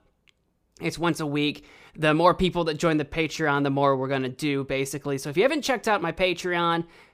It's once a week. The more people that join the Patreon, the more we're going to do, basically. So if you haven't checked out my Patreon,